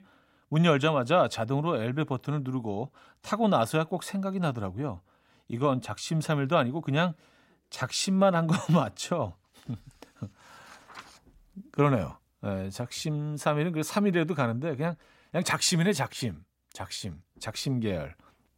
문 열자마자 자동으로 엘베 버튼을 누르고 타고 나서야 꼭 생각이 나더라고요. 이건 작심 삼일도 아니고 그냥 작심만 한거 맞죠? 그러네요. 네, 작심 삼일은 그래 삼일에도 가는데 그냥 그냥 작심이네 작심, 작심, 작심 계열.